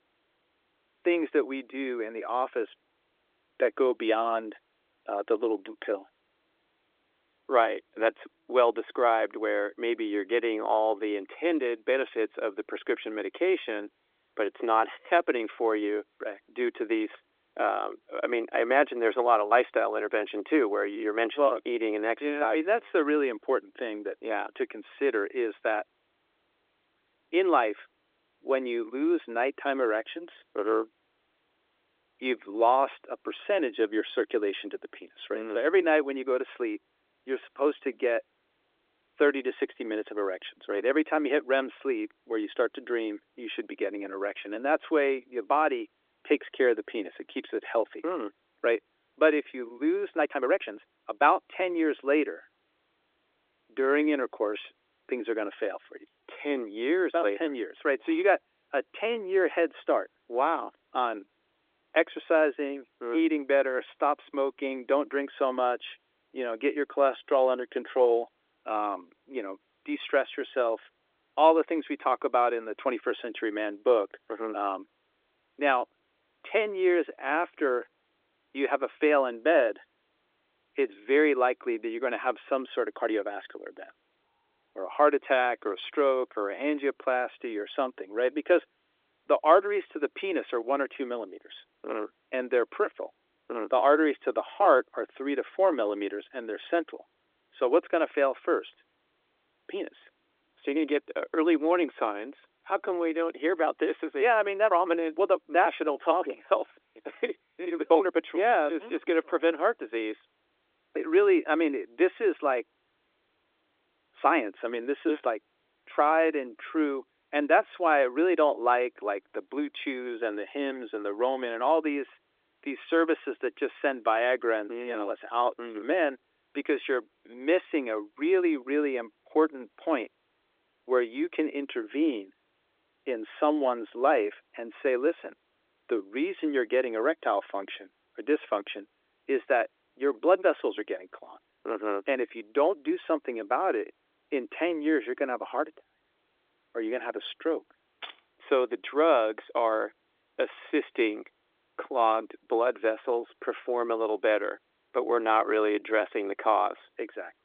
things that we do in the office. That go beyond uh, the little pill, right? That's well described. Where maybe you're getting all the intended benefits of the prescription medication, but it's not happening for you right. due to these. Um, I mean, I imagine there's a lot of lifestyle intervention too, where you're mentioning well, eating and exercise. Yeah, I mean that's the really important thing that yeah to consider is that in life, when you lose nighttime erections. You've lost a percentage of your circulation to the penis, right? Mm-hmm. So every night when you go to sleep, you're supposed to get thirty to sixty minutes of erections, right? Every time you hit REM sleep, where you start to dream, you should be getting an erection, and that's why your body takes care of the penis; it keeps it healthy, mm-hmm. right? But if you lose nighttime erections, about ten years later, during intercourse, things are going to fail for you. Ten years, about later. ten years, right? So you got a ten-year head start. Wow. On exercising mm-hmm. eating better stop smoking don't drink so much you know get your cholesterol under control um you know de-stress yourself all the things we talk about in the 21st century man book mm-hmm. um, now 10 years after you have a fail in bed it's very likely that you're going to have some sort of cardiovascular event, or a heart attack or a stroke or an angioplasty or something right because the arteries to the penis are one or two millimeters, mm. and they're peripheral. Mm. The arteries to the heart are three to four millimeters, and they're central. So, what's going to fail first? Penis. So you're going to get uh, early warning signs. How come we don't hear about this? As a yeah, I mean that prominent. prominent well, the national that, talking, talking health, the boner patrol. Yeah, is, is going to prevent heart disease. It really. I mean, it, this is like science. I mean, this is like tried and true. And that's why I really don't like like the blue chews and the hymns and the Roman and all these these services that just send Viagra and mm-hmm. you know, let's out mm-hmm. men, because you're missing a really, really important point where you can intervene in someone's life and say, listen, the reason you're getting erectile function or dysfunction is that your blood vessels are getting clogged. Uh-huh. And if you don't do something about it, in ten years you're gonna have a heart attack. Or are you going to have a stroke? So, the drugs are assisting clogged blood vessels perform a little better, but we're not really addressing the cause.